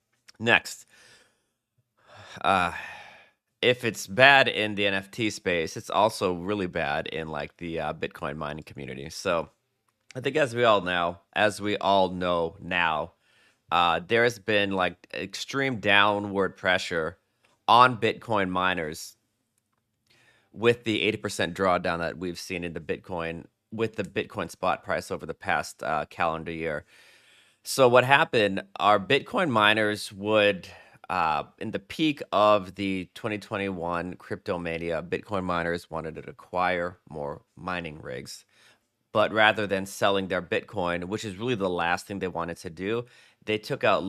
Next, uh, if it's bad in the NFT space, it's also really bad in like the uh, Bitcoin mining community. So, I think as we all know, as we all know now, uh, there has been like extreme downward pressure on Bitcoin miners. With the 80% drawdown that we've seen in the Bitcoin with the Bitcoin spot price over the past uh, calendar year. So, what happened? Our Bitcoin miners would, uh, in the peak of the 2021 crypto mania, Bitcoin miners wanted to acquire more mining rigs. But rather than selling their Bitcoin, which is really the last thing they wanted to do, they took out